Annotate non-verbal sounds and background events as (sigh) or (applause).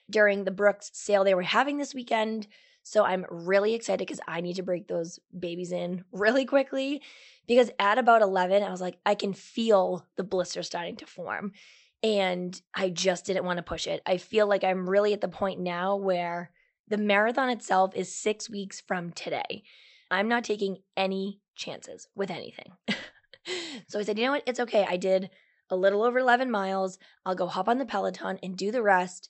during the Brooks sale they were having this weekend. So, I'm really excited because I need to break those babies in really quickly. Because at about 11, I was like, I can feel the blister starting to form. And I just didn't want to push it. I feel like I'm really at the point now where the marathon itself is six weeks from today. I'm not taking any chances with anything. (laughs) so, I said, you know what? It's okay. I did a little over 11 miles. I'll go hop on the Peloton and do the rest.